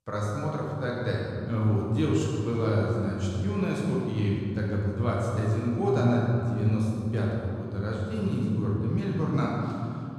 просмотров и так далее. Вот, девушка была, значит, юная, сколько ей тогда был, 21 год. Она 95-го года рождения, из города Мельбурна.